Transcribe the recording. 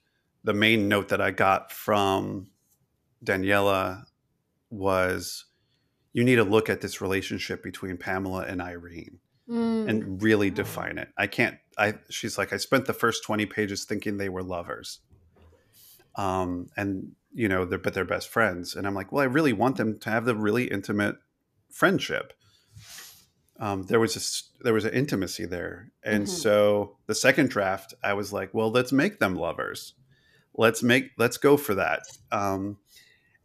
the main note that I got from Daniela was you need to look at this relationship between Pamela and Irene and really define it. I can't. I she's like I spent the first twenty pages thinking they were lovers, um, and you know they're but they're best friends. And I'm like, well, I really want them to have the really intimate friendship. Um, there was a, there was an intimacy there, and mm-hmm. so the second draft, I was like, well, let's make them lovers. Let's make let's go for that. Um,